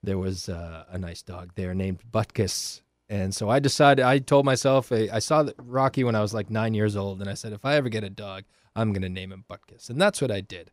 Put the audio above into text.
there was uh, a nice dog there named Butkus. And so I decided. I told myself I saw Rocky when I was like nine years old, and I said, if I ever get a dog, I'm gonna name him Buckus, and that's what I did.